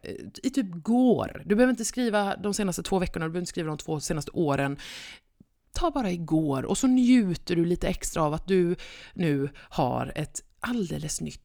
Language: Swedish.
i typ går. Du behöver inte skriva de senaste två veckorna, du behöver inte skriva de två senaste åren. Ta bara igår och så njuter du lite extra av att du nu har ett alldeles nytt